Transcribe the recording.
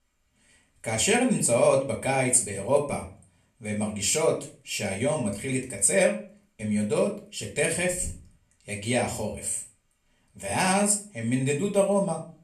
כאשר הן נמצאות בקיץ באירופה והן מרגישות שהיום מתחיל להתקצר, הן יודעות שתכף יגיע החורף. ואז הן מנדדו דרומה.